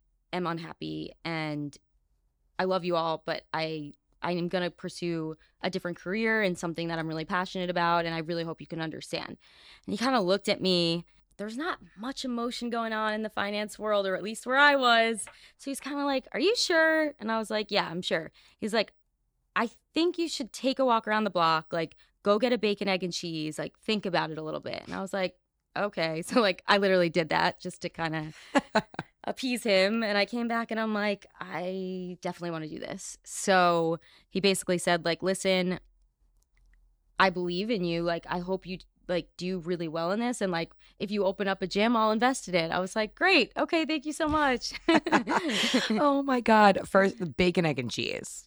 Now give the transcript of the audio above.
am unhappy and I love you all, but I I am gonna pursue a different career and something that I'm really passionate about and I really hope you can understand. And he kinda looked at me there's not much emotion going on in the finance world or at least where i was so he's kind of like are you sure and i was like yeah i'm sure he's like i think you should take a walk around the block like go get a bacon egg and cheese like think about it a little bit and i was like okay so like i literally did that just to kind of appease him and i came back and i'm like i definitely want to do this so he basically said like listen i believe in you like i hope you d- like do really well in this and like if you open up a gym i'll invest it in it i was like great okay thank you so much oh my god first bacon egg and cheese